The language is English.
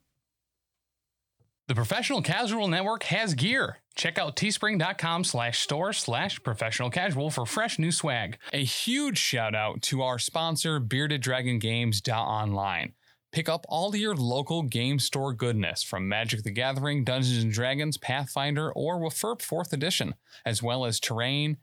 the professional casual network has gear check out teespring.com slash store slash professional casual for fresh new swag a huge shout out to our sponsor Bearded Dragon Games.online. Pick up all of your local game store goodness from Magic the Gathering, Dungeons & Dragons, Pathfinder, or Wafurp 4th Edition, as well as terrain,